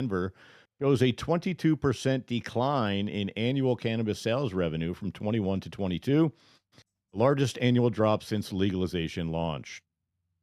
Shows a 22 percent decline in annual cannabis sales revenue from 21 to 22, the largest annual drop since legalization launched.